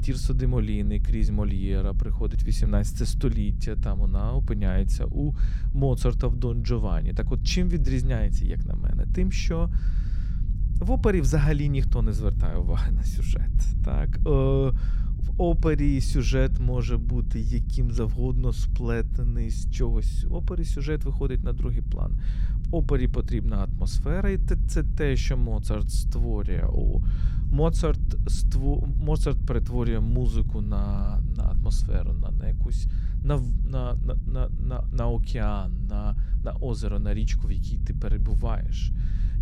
Тірсо де Моліни крізь Мольєра приходить 18 століття. Там вона опиняється у Моцарта в Дон Джовані. Так от чим відрізняється, як на мене? Тим, що в опері взагалі ніхто не звертає уваги на сюжет. Так? В опері сюжет може бути яким завгодно сплетений з чогось. В опері сюжет виходить на другий план. В опері потрібна атмосфера, і це те, що Моцарт створює у. Моцарт перетворює музику на, на атмосферу, на, на, якусь, на, на, на, на, на океан, на, на озеро, на річку, в якій ти перебуваєш,